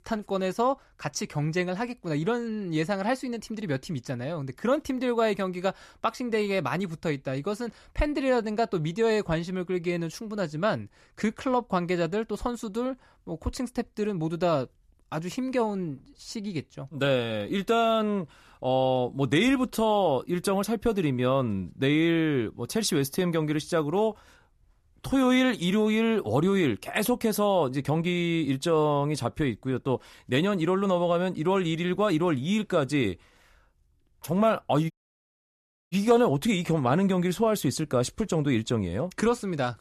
건에서 같이 경쟁을 하겠구나 이런 예상을 할수 있는 팀들이 몇팀 있잖아요 그런데 그런 팀들과의 경기가 박싱데이에 많이 붙어있다 이것은 팬들이라든가 또 미디어의 관심을 끌기에는 충분하지만 그 클럽 관계자들 또 선수들 뭐 코칭 스태프들은 모두 다 아주 힘겨운 시기겠죠. 네, 일단 어, 어뭐 내일부터 일정을 살펴드리면 내일 뭐 첼시 웨스트햄 경기를 시작으로 토요일, 일요일, 월요일 계속해서 이제 경기 일정이 잡혀 있고요. 또 내년 1월로 넘어가면 1월 1일과 1월 2일까지. 정말, 이 기간에 어떻게 이 많은 경기를 소화할 수 있을까 싶을 정도의 일정이에요? 그렇습니다.